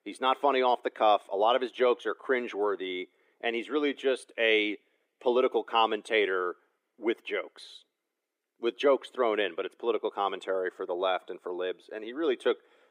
He's not funny off the cuff. A lot of his jokes are cringeworthy. And he's really just a political commentator with jokes, with jokes thrown in, but it's political commentary for the left and for libs. And he really took